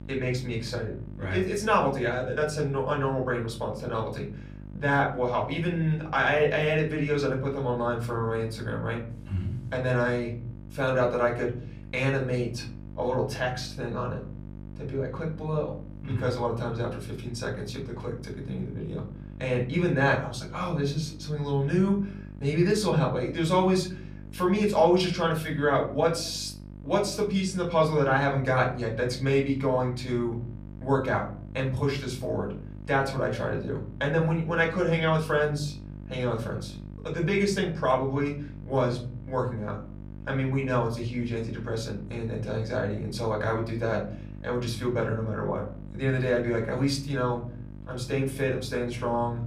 it makes me excited. Right. It, it's novelty. I, that's a, no, a normal brain response to novelty. That will help. Even I I edit videos and I put them online for my Instagram, right? Mm-hmm. And then I found out that I could animate a little text thing on it to be like "click below," mm-hmm. because a lot of times after 15 seconds you have to click to continue the video. And even that, I was like, "Oh, this is something a little new. Maybe this will help." Like, there's always, for me, it's always just trying to figure out what's What's the piece in the puzzle that I haven't gotten yet that's maybe going to work out and push this forward? That's what I try to do. And then when, when I could hang out with friends, hang out with friends. The biggest thing probably was working out. I mean, we know it's a huge antidepressant and anti anxiety. And so, like, I would do that and would just feel better no matter what. At the end of the day, I'd be like, at least, you know, I'm staying fit, I'm staying strong,